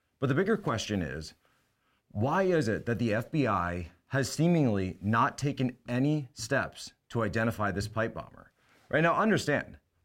But the bigger question is why is it that the FBI? Has seemingly not taken any steps to identify this pipe bomber. Right now, understand,